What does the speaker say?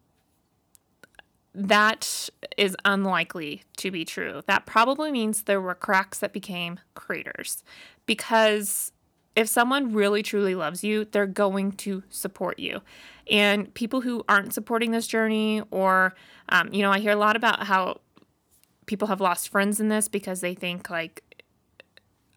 That is unlikely to be true. That probably means there were cracks that became craters. Because if someone really truly loves you, they're going to support you. And people who aren't supporting this journey, or, um, you know, I hear a lot about how people have lost friends in this because they think like,